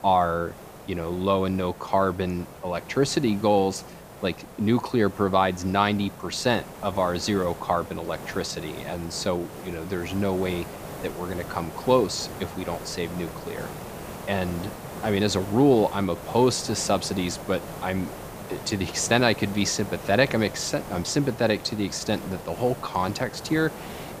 our, you know, low and no carbon electricity goals, like nuclear provides ninety percent of our zero carbon electricity. And so, you know, there's no way that we're gonna come close if we don't save nuclear. And I mean, as a rule, I'm opposed to subsidies, but I'm to the extent I could be sympathetic, I'm, ex- I'm sympathetic to the extent that the whole context here